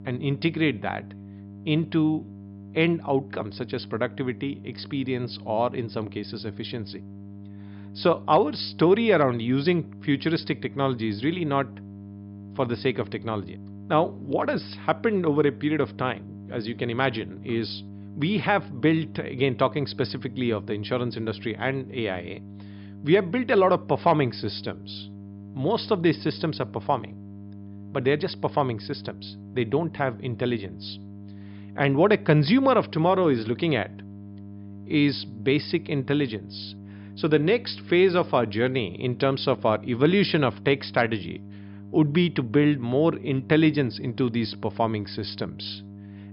and integrate that into. End outcomes such as productivity, experience, or in some cases, efficiency. So, our story around using futuristic technology is really not for the sake of technology. Now, what has happened over a period of time, as you can imagine, is we have built again, talking specifically of the insurance industry and AIA, we have built a lot of performing systems. Most of these systems are performing, but they're just performing systems, they don't have intelligence. And what a consumer of tomorrow is looking at is basic intelligence. So, the next phase of our journey in terms of our evolution of tech strategy would be to build more intelligence into these performing systems.